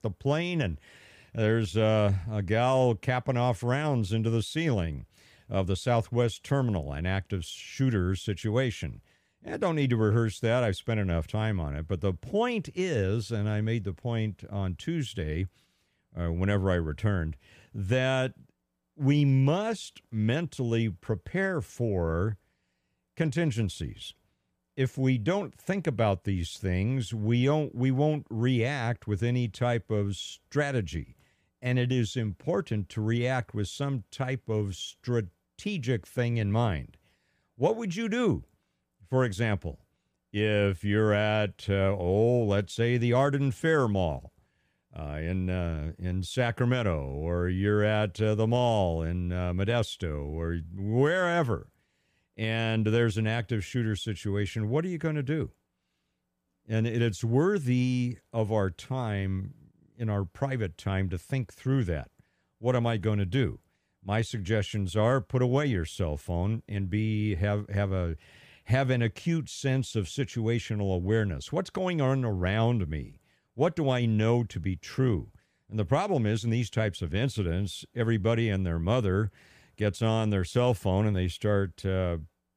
the plane, and there's a, a gal capping off rounds into the ceiling of the Southwest Terminal, an active shooter situation. I don't need to rehearse that. I've spent enough time on it. But the point is, and I made the point on Tuesday, uh, whenever I returned, that we must mentally prepare for contingencies. If we don't think about these things, we don't we won't react with any type of strategy. And it is important to react with some type of strategic thing in mind. What would you do, for example, if you're at uh, oh, let's say the Arden Fair Mall? Uh, in, uh, in Sacramento, or you're at uh, the mall in uh, Modesto, or wherever, and there's an active shooter situation, what are you going to do? And it's worthy of our time in our private time to think through that. What am I going to do? My suggestions are put away your cell phone and be, have, have, a, have an acute sense of situational awareness. What's going on around me? what do i know to be true and the problem is in these types of incidents everybody and their mother gets on their cell phone and they start uh,